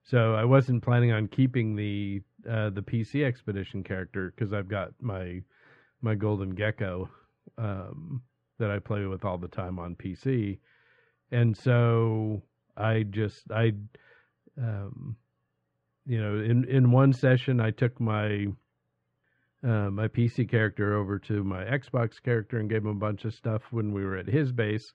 So I wasn't planning on keeping the, uh, the PC expedition character. Cause I've got my, my Golden Gecko, um, that I play with all the time on PC. And so I just, I, um you know in in one session i took my uh my pc character over to my xbox character and gave him a bunch of stuff when we were at his base